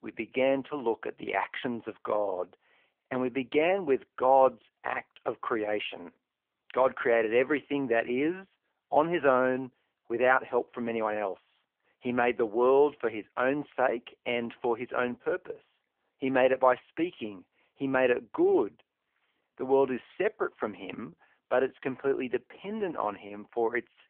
we began to look at the actions of God. And we began with God's act of creation. God created everything that is on his own without help from anyone else. He made the world for his own sake and for his own purpose. He made it by speaking. He made it good. The world is separate from him, but it's completely dependent on him for its